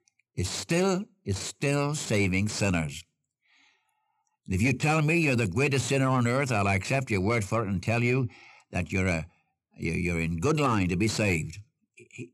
is still is still saving sinners. And if you tell me you're the greatest sinner on earth, I'll accept your word for it and tell you that you're a, you're in good line to be saved.